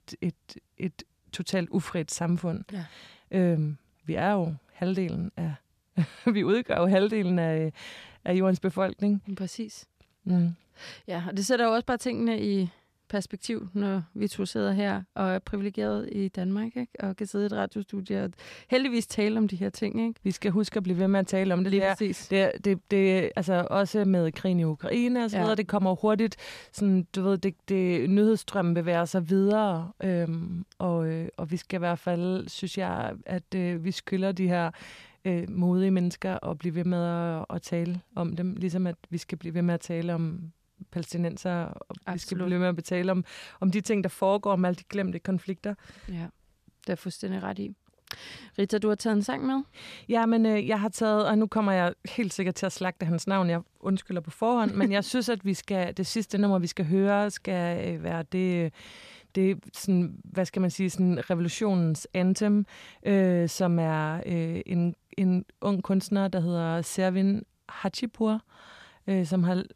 et, et totalt ufrit samfund. Ja. Øh, vi er jo halvdelen af, vi udgør jo halvdelen af, af jordens befolkning. Præcis. Mm. Ja, og det sætter jo også bare tingene i, perspektiv, når vi to sidder her og er privilegeret i Danmark, ikke? og kan sidde i et radiostudie og heldigvis tale om de her ting. Ikke? Vi skal huske at blive ved med at tale om Lige det. Præcis. Det, er, det, det. Altså Det Også med krigen i Ukraine og så ja. videre. Det kommer hurtigt. Sådan, du ved, det, det nyhedsstrøm bevæger sig videre. Øhm, og, øh, og vi skal i hvert fald, synes jeg, at øh, vi skylder de her øh, modige mennesker at blive ved med at, at tale om dem. Ligesom at vi skal blive ved med at tale om palæstinenser, og vi skal blive med at betale om, om de ting, der foregår om alle de glemte konflikter. Ja, det er fuldstændig ret i. Rita, du har taget en sang med? Jamen, øh, jeg har taget, og nu kommer jeg helt sikkert til at slagte hans navn. Jeg undskylder på forhånd, men jeg synes, at vi skal. Det sidste nummer, vi skal høre, skal være det. Det sådan hvad skal man sige, sådan revolutionens anthem, øh, som er øh, en, en ung kunstner, der hedder Servin Hachipur, øh, som har.